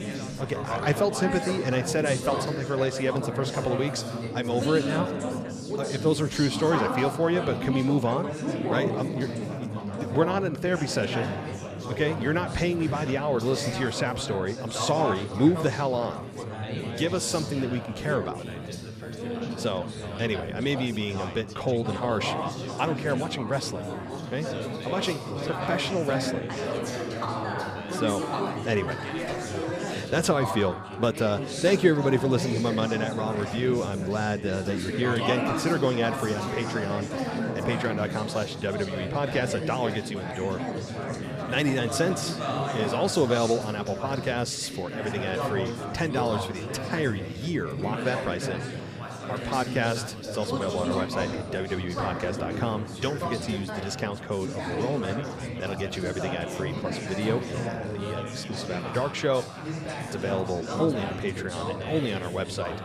okay, I, I felt sympathy and I said I felt something for Lacey Evans the first couple of weeks. I'm over it now. Uh, if those are true stories, I feel for you, but can we move on? Right? Um, you're, you, we're not in a therapy session. Okay, you're not paying me by the hour to listen to your SAP story. I'm sorry, move the hell on. Give us something that we can care about. So anyway, I may be being a bit cold and harsh. I don't care. I'm watching wrestling, right? I'm watching professional wrestling. So anyway, that's how I feel. But uh, thank you everybody for listening to my Monday Night Raw review. I'm glad uh, that you're here again. Consider going ad free on Patreon at Patreon.com/slash WWE Podcast. A dollar gets you in the door. 99 cents is also available on Apple Podcasts for everything ad free. $10 for the entire year. Lock that price in. Our podcast is also available on our website at podcast.com. Don't forget to use the discount code of Roman that'll get you everything ad free plus video and uh, the uh, exclusive After Dark show that's available only on Patreon and only on our website.